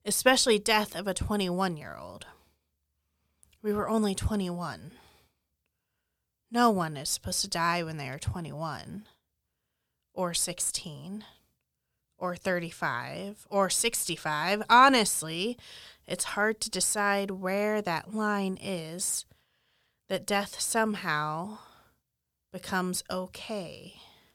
Especially death of a 21-year-old. We were only 21. No one is supposed to die when they are 21. Or 16. Or 35. Or 65. Honestly, it's hard to decide where that line is that death somehow becomes okay.